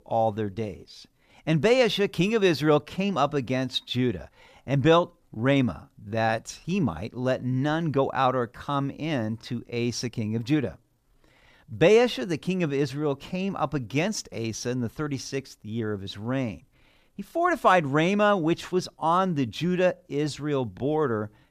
all their days and baasha king of israel came up against judah and built ramah that he might let none go out or come in to asa king of judah. baasha the king of israel came up against asa in the thirty sixth year of his reign he fortified ramah which was on the judah israel border